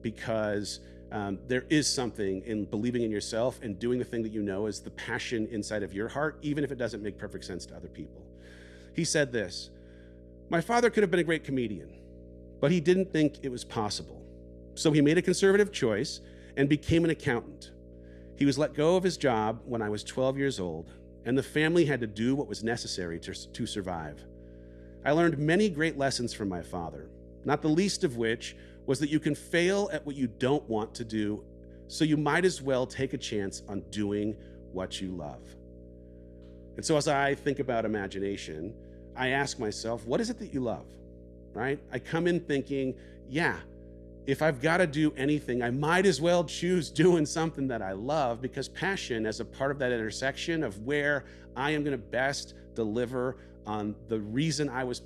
because um, there is something in believing in yourself and doing the thing that you know is the passion inside of your heart, even if it doesn't make perfect sense to other people. He said this, my father could have been a great comedian, but he didn't think it was possible. So he made a conservative choice and became an accountant. He was let go of his job when I was 12 years old, and the family had to do what was necessary to, to survive. I learned many great lessons from my father, not the least of which was that you can fail at what you don't want to do, so you might as well take a chance on doing what you love. And so as I think about imagination, I ask myself, what is it that you love? Right? I come in thinking, yeah, if I've got to do anything, I might as well choose doing something that I love because passion, as a part of that intersection of where I am going to best deliver on the reason I was